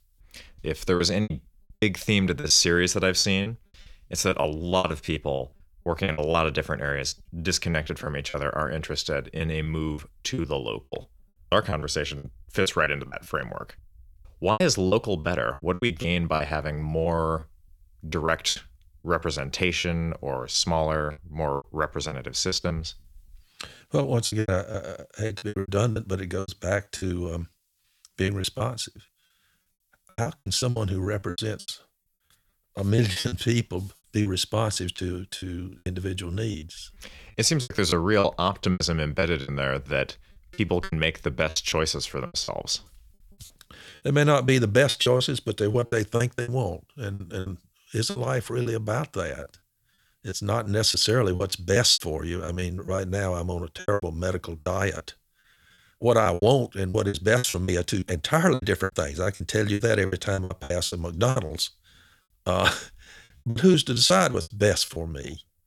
If there was any big theme to this series that I've seen, it's that a lot of people working in a lot of different areas, disconnected from each other, are interested in a move to the local. Our conversation fits right into that framework. Why is local better? What do we gain by having more direct representation or smaller, more representative systems? Well, once again, I, I hate to be redundant, but it goes back to um, being responsive. How can someone who represents a million people be responsive to, to individual needs? It seems like there's a real optimism embedded in there that people can make the best choices for themselves. They may not be the best choices, but they're what they think they want. And, and isn't life really about that? It's not necessarily what's best for you. I mean, right now I'm on a terrible medical diet. What I want and what is best for me are two entirely different things. I can tell you that every time I pass a McDonald's. Uh, but who's to decide what's best for me?